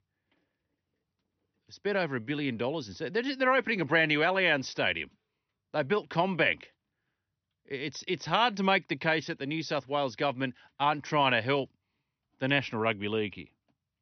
spent over a billion dollars and said they're opening a brand new allianz stadium they built combank it's it's hard to make the case that the new south wales government aren't trying to help the national rugby league